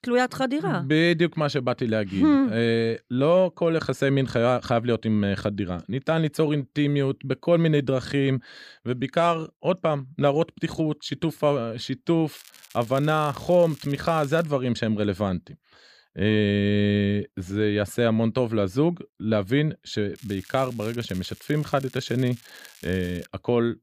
תלוית חדירה. בדיוק מה שבאתי להגיד, uh, לא כל יחסי מין חייב להיות עם חדירה. ניתן ליצור אינטימיות בכל מיני דרכים, ובעיקר, עוד פעם, להראות פתיחות, שיתוף, שיתוף, הבנה, חום, תמיכה, זה הדברים שהם רלוונטיים. Uh, זה יעשה המון טוב לזוג להבין שבעיקר ברגע שהם משתפים אחד את השני uh, הכל